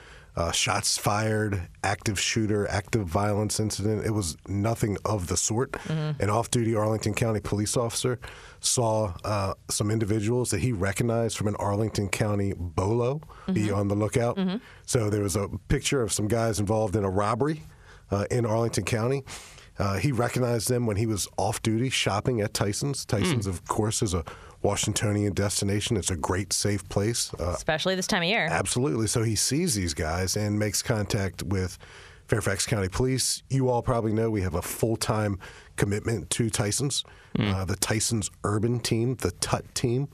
uh, shots fired, active shooter, active violence incident. It was nothing of the sort. Mm-hmm. An off duty Arlington County police officer saw uh, some individuals that he recognized from an Arlington County bolo. Be mm-hmm. on the lookout. Mm-hmm. So there was a picture of some guys involved in a robbery uh, in Arlington County. Uh, he recognized them when he was off duty shopping at Tyson's. Tyson's, mm. of course, is a Washingtonian destination. It's a great safe place. Uh, Especially this time of year. Absolutely. So he sees these guys and makes contact with Fairfax County Police. You all probably know we have a full time commitment to Tyson's. Mm. Uh, the Tyson's Urban Team, the Tut Team,